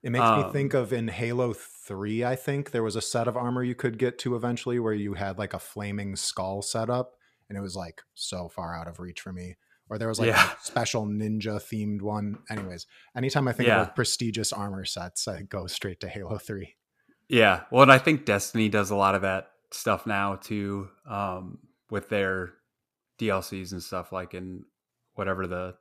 It makes um, me think of in Halo 3, I think there was a set of armor you could get to eventually where you had like a flaming skull setup and it was like so far out of reach for me. Or there was like yeah. a like, special ninja themed one. Anyways, anytime I think yeah. of like, prestigious armor sets, I go straight to Halo 3 yeah well and i think destiny does a lot of that stuff now too um, with their dlc's and stuff like in whatever the